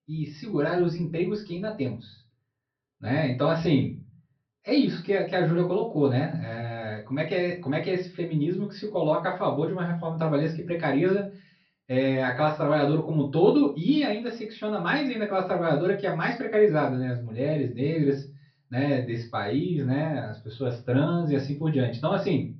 e segurar os empregos que ainda temos né então assim é isso que a, a Júlia colocou né é, como é que é como é que é esse feminismo que se coloca a favor de uma reforma trabalhista que precariza é, a classe trabalhadora como um todo e ainda secciona mais ainda a classe trabalhadora que é a mais precarizada, né, as mulheres negras, né, desse país, né, as pessoas trans e assim por diante. Então assim,